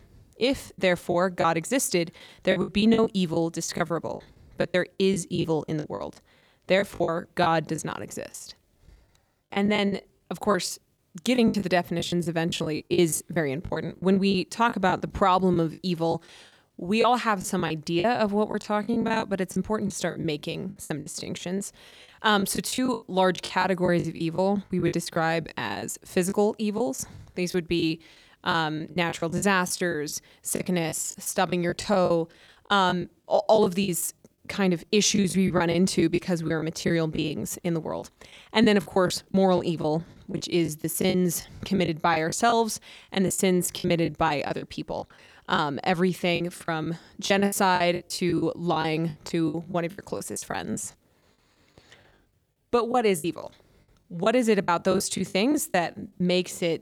If, therefore, God existed, there would be no evil discoverable. But there is evil in the world. Therefore, God does not exist. And then, of course, getting to the definitions eventually is very important. When we talk about the problem of evil, we all have some idea of what we're talking about, but it's important to start making some distinctions. Um, so, two large categories of evil we would describe as physical evils. These would be um, natural disasters, sickness, stubbing your toe, um, all of these kind of issues we run into because we are material beings in the world. And then, of course, moral evil, which is the sins committed by ourselves and the sins committed by other people. Um, everything from genocide to lying to one of your closest friends. But what is evil? What is it about those two things that makes it